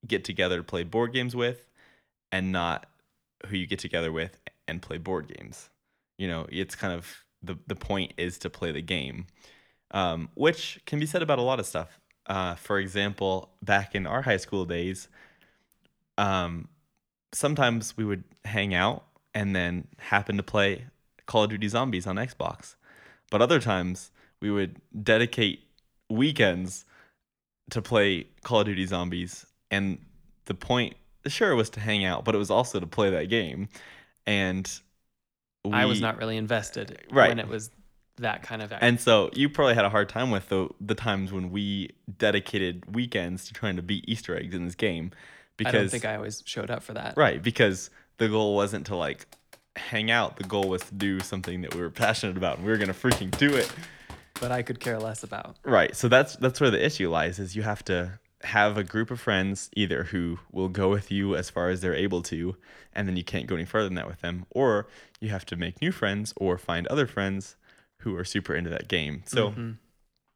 get together to play board games with and not who you get together with and play board games you know it's kind of the, the point is to play the game um, which can be said about a lot of stuff uh, for example back in our high school days um, sometimes we would hang out and then happened to play Call of Duty Zombies on Xbox. But other times we would dedicate weekends to play Call of Duty Zombies and the point sure was to hang out, but it was also to play that game and we, I was not really invested right. when it was that kind of act. And so you probably had a hard time with the, the times when we dedicated weekends to trying to beat Easter eggs in this game because I don't think I always showed up for that. Right, because the goal wasn't to like hang out. the goal was to do something that we were passionate about and we were going to freaking do it. but i could care less about. right, so that's, that's where the issue lies is you have to have a group of friends either who will go with you as far as they're able to and then you can't go any further than that with them, or you have to make new friends or find other friends who are super into that game. so mm-hmm.